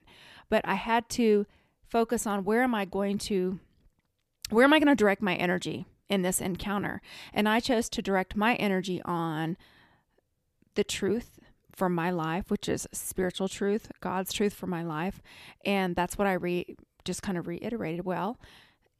but i had to focus on where am i going to where am i going to direct my energy in this encounter. And I chose to direct my energy on the truth for my life, which is spiritual truth, God's truth for my life. And that's what I re just kind of reiterated, well,